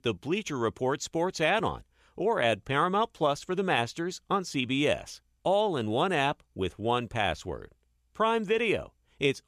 the Bleacher Report sports add-on or add Paramount Plus for the Masters on CBS. All in one app with one password. Prime Video. It's